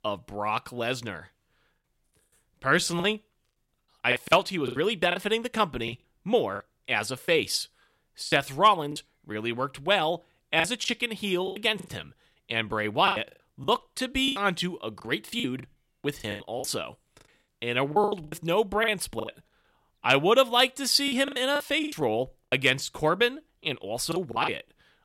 of Brock Lesnar. Personally, I felt he was really benefiting the company more as a face. Seth Rollins really worked well as a chicken heel against him, and Bray Wyatt looked to be onto a great feud with him also. In a world with no brand split, I would have liked to see him in a face role against Corbin and also Wyatt.